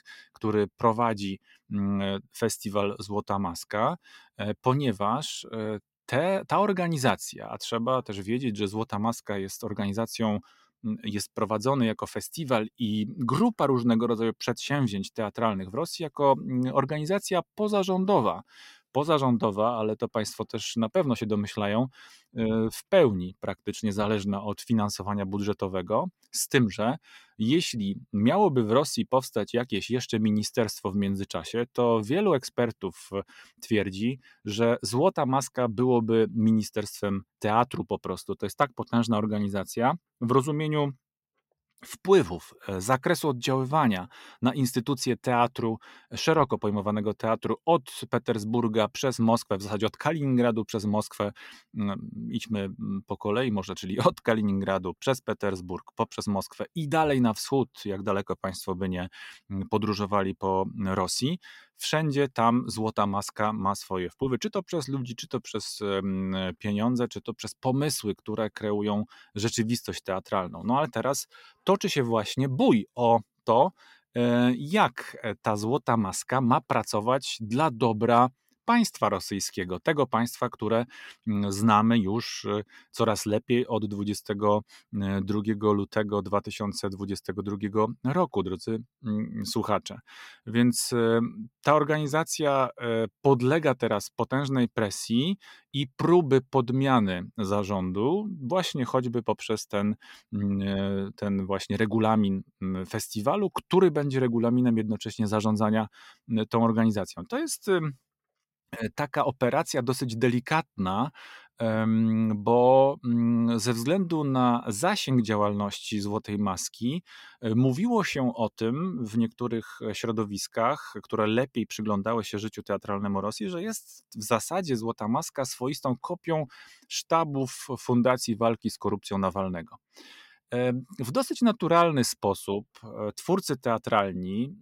który prowadzi festiwal Złota Maska, ponieważ te, ta organizacja, a trzeba też wiedzieć, że Złota Maska jest organizacją, jest prowadzony jako festiwal i grupa różnego rodzaju przedsięwzięć teatralnych w Rosji, jako organizacja pozarządowa. Pozarządowa, ale to Państwo też na pewno się domyślają, w pełni praktycznie zależna od finansowania budżetowego. Z tym, że jeśli miałoby w Rosji powstać jakieś jeszcze ministerstwo w międzyczasie, to wielu ekspertów twierdzi, że Złota Maska byłoby Ministerstwem Teatru po prostu to jest tak potężna organizacja w rozumieniu Wpływów, zakresu oddziaływania na instytucje teatru, szeroko pojmowanego teatru, od Petersburga przez Moskwę, w zasadzie od Kaliningradu przez Moskwę, idźmy po kolei może, czyli od Kaliningradu przez Petersburg, poprzez Moskwę i dalej na wschód, jak daleko państwo by nie podróżowali po Rosji. Wszędzie tam złota maska ma swoje wpływy, czy to przez ludzi, czy to przez pieniądze, czy to przez pomysły, które kreują rzeczywistość teatralną. No ale teraz toczy się właśnie bój o to, jak ta złota maska ma pracować dla dobra. Państwa rosyjskiego, tego państwa, które znamy już coraz lepiej od 22 lutego 2022 roku, drodzy słuchacze. Więc ta organizacja podlega teraz potężnej presji i próby podmiany zarządu, właśnie, choćby poprzez ten, ten właśnie, regulamin festiwalu, który będzie regulaminem jednocześnie zarządzania tą organizacją. To jest Taka operacja dosyć delikatna, bo ze względu na zasięg działalności Złotej Maski, mówiło się o tym w niektórych środowiskach, które lepiej przyglądały się życiu teatralnemu Rosji, że jest w zasadzie Złota Maska swoistą kopią sztabów Fundacji Walki z Korupcją Nawalnego. W dosyć naturalny sposób twórcy teatralni